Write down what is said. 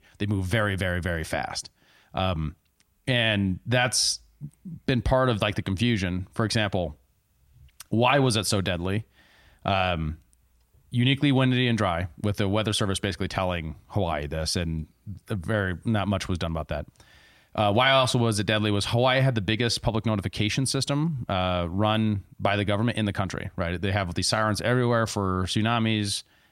They move very, very, very fast. Um, and that's been part of like the confusion. For example, why was it so deadly? Um, uniquely windy and dry, with the Weather Service basically telling Hawaii this, and the very not much was done about that. Uh, why also was it deadly? Was Hawaii had the biggest public notification system uh, run by the government in the country, right? They have the sirens everywhere for tsunamis,